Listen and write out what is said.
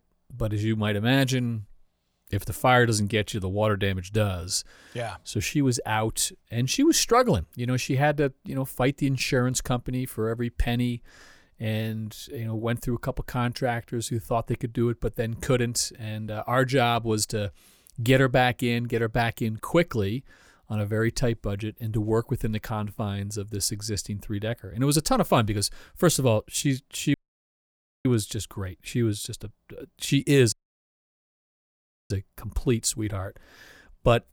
but as you might imagine if the fire doesn't get you the water damage does yeah so she was out and she was struggling you know she had to you know fight the insurance company for every penny and you know went through a couple contractors who thought they could do it but then couldn't and uh, our job was to get her back in get her back in quickly on a very tight budget and to work within the confines of this existing three decker and it was a ton of fun because first of all she she was just great she was just a she is a complete sweetheart but